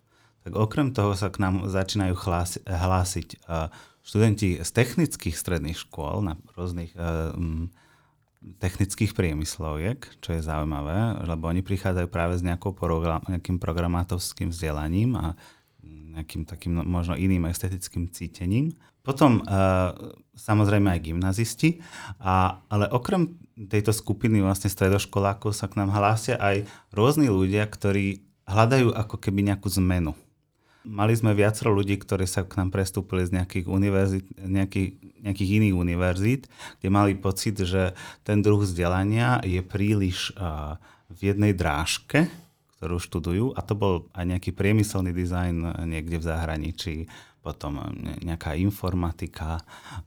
tak okrem toho sa k nám začínajú chlási, uh, hlásiť uh, študenti z technických stredných škôl na rôznych... Uh, m- technických priemysloviek, čo je zaujímavé, lebo oni prichádzajú práve s porou, nejakým programatovským vzdelaním a nejakým takým možno iným estetickým cítením. Potom uh, samozrejme aj gymnazisti, a, ale okrem tejto skupiny vlastne stredoškolákov sa k nám hlásia aj rôzni ľudia, ktorí hľadajú ako keby nejakú zmenu. Mali sme viacro ľudí, ktorí sa k nám prestúpili z nejakých, nejakých, nejakých iných univerzít, kde mali pocit, že ten druh vzdelania je príliš uh, v jednej drážke, ktorú študujú. A to bol aj nejaký priemyselný dizajn niekde v zahraničí, potom nejaká informatika,